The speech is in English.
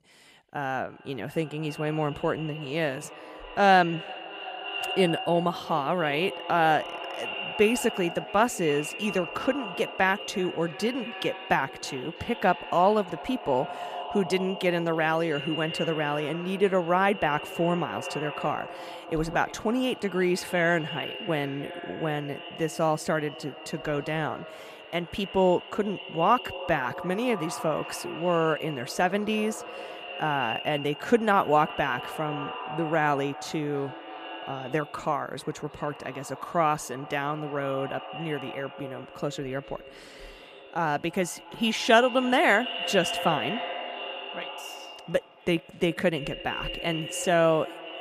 um, you know thinking he's way more important than he is um in Omaha, right? Uh, basically, the buses either couldn't get back to, or didn't get back to pick up all of the people who didn't get in the rally, or who went to the rally and needed a ride back four miles to their car. It was right. about twenty eight degrees Fahrenheit when when this all started to to go down, and people couldn't walk back. Many of these folks were in their seventies, uh, and they could not walk back from the rally to. Uh, their cars, which were parked, I guess, across and down the road up near the air, you know, closer to the airport, uh, because he shuttled them there just fine. Right. But they they couldn't get back. And so.